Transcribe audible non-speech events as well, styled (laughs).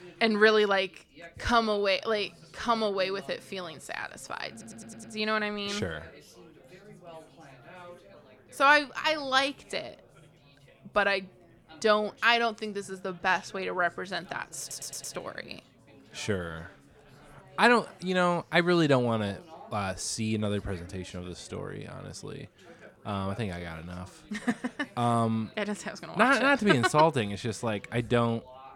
and really like come away like come away with it feeling satisfied. Do you know what I mean? Sure. So I I liked it, but I don't I don't think this is the best way to represent that story. Sure. I don't, you know, I really don't want to uh, see another presentation of this story, honestly. Um, I think I got enough. (laughs) um I, didn't say I was going to watch. Not, it. (laughs) not to be insulting, it's just like I don't